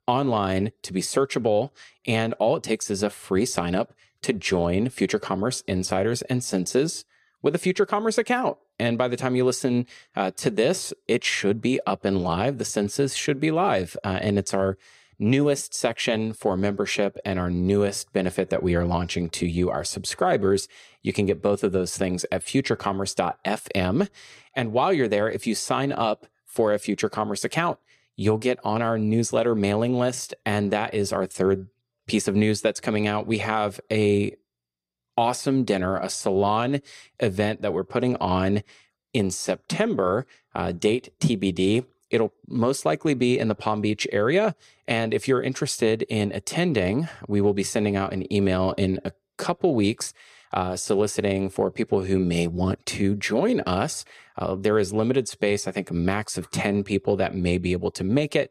online to be searchable. And all it takes is a free sign up to join Future Commerce Insiders and Senses with a Future Commerce account. And by the time you listen uh, to this, it should be up and live. The Senses should be live, uh, and it's our newest section for membership and our newest benefit that we are launching to you our subscribers you can get both of those things at futurecommerce.fm and while you're there if you sign up for a future commerce account you'll get on our newsletter mailing list and that is our third piece of news that's coming out we have a awesome dinner a salon event that we're putting on in september uh, date tbd It'll most likely be in the Palm Beach area. And if you're interested in attending, we will be sending out an email in a couple weeks uh, soliciting for people who may want to join us. Uh, there is limited space, I think a max of 10 people that may be able to make it.